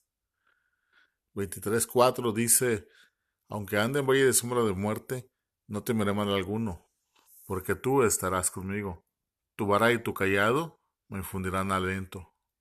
23.4 dice, Aunque ande en valle de sombra de muerte, no temeré mal alguno, porque tú estarás conmigo. Tu vara y tu callado me infundirán aliento.